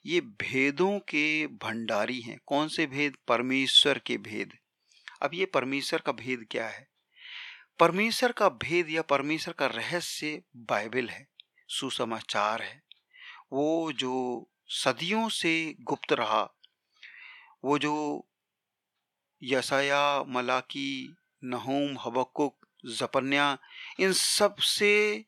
ये भेदों के भंडारी हैं कौन से भेद परमेश्वर के भेद अब ये परमेश्वर का भेद क्या है परमेश्वर का भेद या परमेश्वर का रहस्य बाइबल है सुसमाचार है वो जो सदियों से गुप्त रहा वो जो यसाया मलाकी नहूम हवक्क जपन्या इन सब से